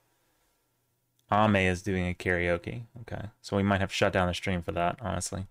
ame is doing a karaoke okay so we might have shut down the stream for that honestly